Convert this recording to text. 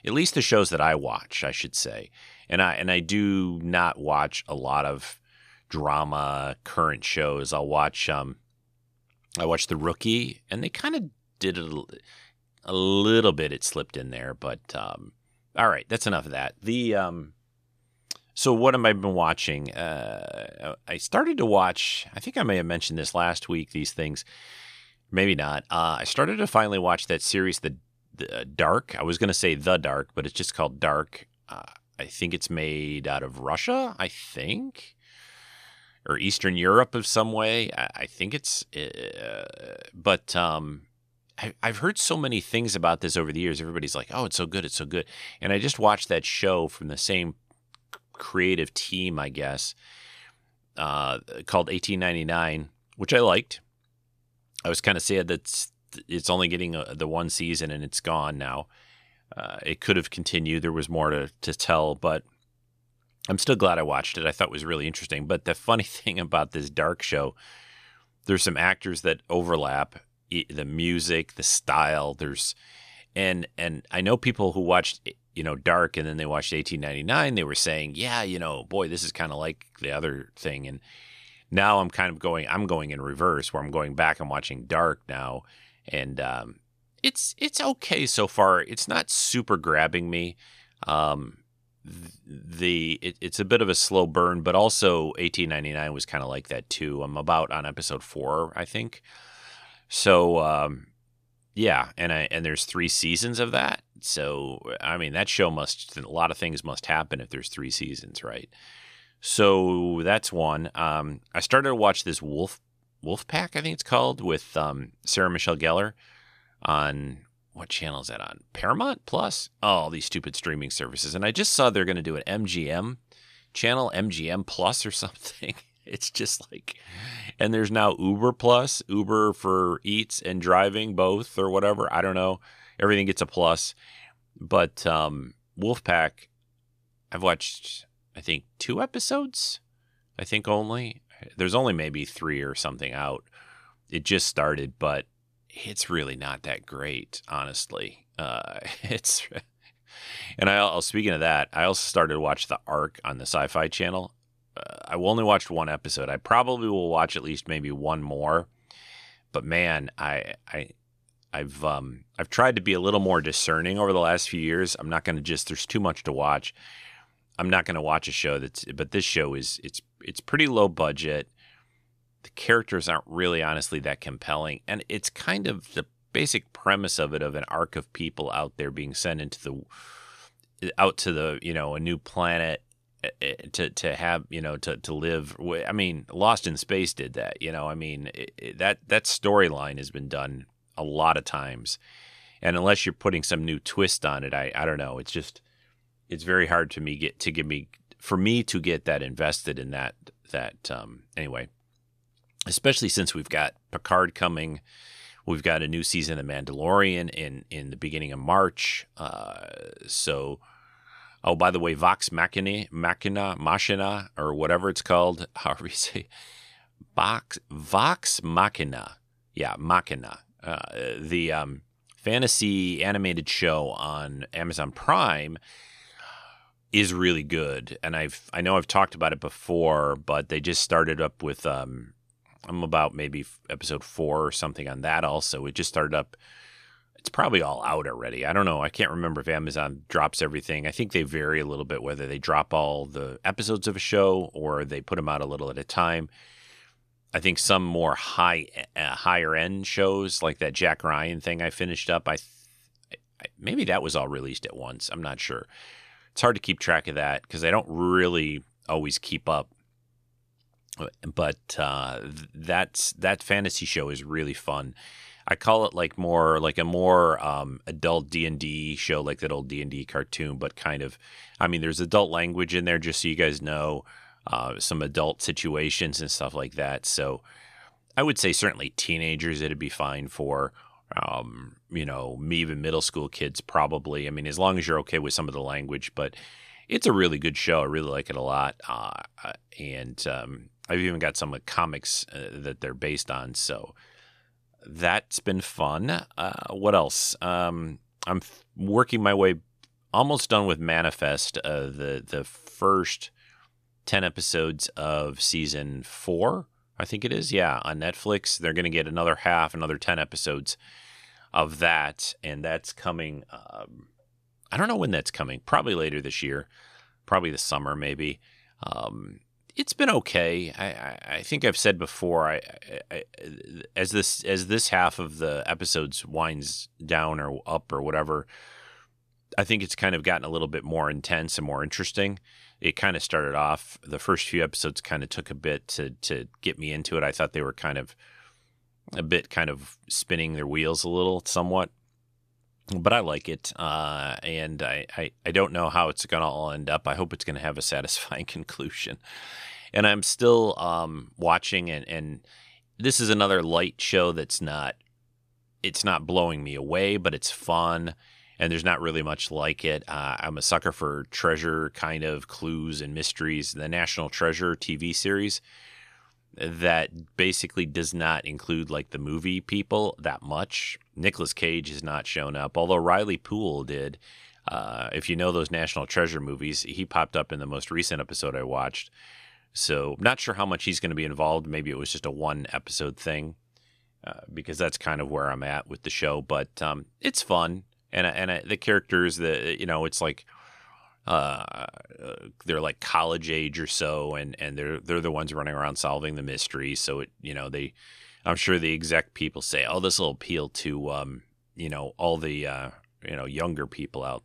At least the shows that I watch, I should say, and I and I do not watch a lot of. Drama, current shows. I'll watch. Um, I watched the Rookie, and they kind of did a a little bit. It slipped in there, but um, all right, that's enough of that. The um, so what have I been watching? Uh, I started to watch. I think I may have mentioned this last week. These things, maybe not. Uh, I started to finally watch that series, the, the Dark. I was going to say the Dark, but it's just called Dark. Uh, I think it's made out of Russia. I think or Eastern Europe, of some way, I, I think it's, uh, but um, I, I've heard so many things about this over the years. Everybody's like, Oh, it's so good, it's so good. And I just watched that show from the same creative team, I guess, uh, called 1899, which I liked. I was kind of sad that it's, it's only getting a, the one season and it's gone now. Uh, it could have continued, there was more to, to tell, but. I'm still glad I watched it. I thought it was really interesting. But the funny thing about this dark show, there's some actors that overlap the music, the style. There's, and, and I know people who watched, you know, dark and then they watched 1899. They were saying, yeah, you know, boy, this is kind of like the other thing. And now I'm kind of going, I'm going in reverse where I'm going back and watching dark now. And, um, it's, it's okay so far. It's not super grabbing me. Um, the it, it's a bit of a slow burn, but also 1899 was kind of like that too. I'm about on episode four, I think. So um, yeah, and I and there's three seasons of that. So I mean that show must a lot of things must happen if there's three seasons, right? So that's one. Um, I started to watch this Wolf Wolf Pack, I think it's called, with um, Sarah Michelle Geller on what channel is that on paramount plus oh, all these stupid streaming services and i just saw they're going to do an mgm channel mgm plus or something it's just like and there's now uber plus uber for eats and driving both or whatever i don't know everything gets a plus but um wolfpack i've watched i think two episodes i think only there's only maybe three or something out it just started but it's really not that great, honestly. Uh, it's, and I. I'll, speaking of that, I also started to watch the Arc on the Sci-Fi Channel. Uh, I only watched one episode. I probably will watch at least maybe one more. But man, I, I, have um, I've tried to be a little more discerning over the last few years. I'm not going to just. There's too much to watch. I'm not going to watch a show that's. But this show is. It's it's pretty low budget. The characters aren't really, honestly, that compelling, and it's kind of the basic premise of it of an arc of people out there being sent into the, out to the, you know, a new planet to to have, you know, to to live. I mean, Lost in Space did that, you know. I mean, it, it, that that storyline has been done a lot of times, and unless you're putting some new twist on it, I I don't know. It's just it's very hard to me get to give me for me to get that invested in that that um anyway. Especially since we've got Picard coming. We've got a new season of Mandalorian in in the beginning of March. Uh so oh by the way, Vox Machina Machina, Machina or whatever it's called. How do you say Vox Vox Machina. Yeah, Machina. Uh, the um fantasy animated show on Amazon Prime is really good. And I've I know I've talked about it before, but they just started up with um I'm about maybe episode 4 or something on that also. It just started up. It's probably all out already. I don't know. I can't remember if Amazon drops everything. I think they vary a little bit whether they drop all the episodes of a show or they put them out a little at a time. I think some more high uh, higher end shows like that Jack Ryan thing I finished up, I, th- I, I maybe that was all released at once. I'm not sure. It's hard to keep track of that cuz I don't really always keep up. But uh, that that fantasy show is really fun. I call it like more like a more um, adult D and D show, like that old D and D cartoon, but kind of. I mean, there's adult language in there, just so you guys know. Uh, some adult situations and stuff like that. So I would say certainly teenagers. It'd be fine for um, you know me, even middle school kids probably. I mean, as long as you're okay with some of the language. But it's a really good show. I really like it a lot, uh, and. um I've even got some with comics uh, that they're based on. So that's been fun. Uh, what else? Um, I'm f- working my way almost done with Manifest, uh, the, the first 10 episodes of season four, I think it is. Yeah, on Netflix. They're going to get another half, another 10 episodes of that. And that's coming. Um, I don't know when that's coming. Probably later this year, probably the summer, maybe. Um, it's been okay I, I, I think I've said before I, I, I as this as this half of the episodes winds down or up or whatever, I think it's kind of gotten a little bit more intense and more interesting. It kind of started off the first few episodes kind of took a bit to, to get me into it. I thought they were kind of a bit kind of spinning their wheels a little somewhat. But I like it, uh, and I, I, I don't know how it's gonna all end up. I hope it's gonna have a satisfying conclusion. And I'm still um watching, and and this is another light show that's not, it's not blowing me away, but it's fun, and there's not really much like it. Uh, I'm a sucker for treasure kind of clues and mysteries. The National Treasure TV series that basically does not include like the movie people that much. Nicolas Cage has not shown up. Although Riley Poole did. Uh, if you know those national treasure movies, he popped up in the most recent episode I watched. So I'm not sure how much he's gonna be involved. Maybe it was just a one episode thing uh, because that's kind of where I'm at with the show. But um, it's fun. and and, and the characters that, you know, it's like, uh, they're like college age or so, and and they're they're the ones running around solving the mystery. So it, you know, they, I'm sure the exec people say, oh, this will appeal to um, you know, all the uh, you know, younger people